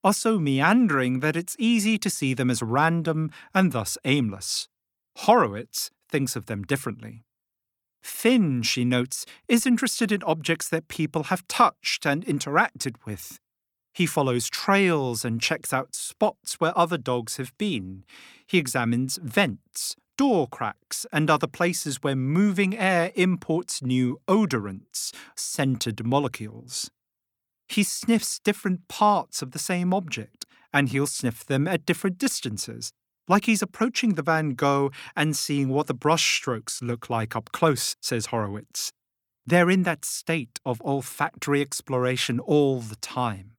are so meandering that it's easy to see them as random and thus aimless. Horowitz thinks of them differently. Finn, she notes, is interested in objects that people have touched and interacted with. He follows trails and checks out spots where other dogs have been. He examines vents, door cracks, and other places where moving air imports new odorants, scented molecules. He sniffs different parts of the same object, and he'll sniff them at different distances, like he's approaching the Van Gogh and seeing what the brush strokes look like up close, says Horowitz. They're in that state of olfactory exploration all the time.